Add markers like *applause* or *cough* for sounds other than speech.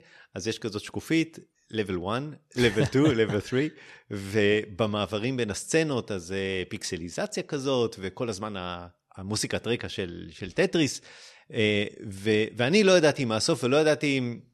אז יש כזאת שקופית, level 1, level 2, level 3, *laughs* ובמעברים בין הסצנות, אז פיקסליזציה כזאת, וכל הזמן המוזיקה טריקה של, של טטריס. ואני לא ידעתי מה הסוף, ולא ידעתי אם,